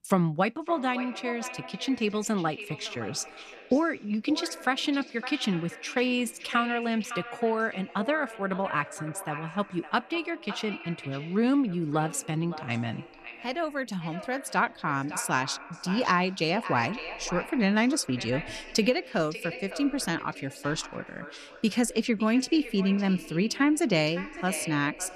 from wipeable dining chairs to kitchen tables and light fixtures. Or you can just freshen up your kitchen with trays, counter lamps, decor, and other affordable accents that will help you update your kitchen into a room you love spending time in. Head over to homethreads.com slash D-I-J-F-Y, short for Didn't I Just Feed You, to get a code for 15% off your first order. Because if you're going to be feeding them three times a day, plus snacks,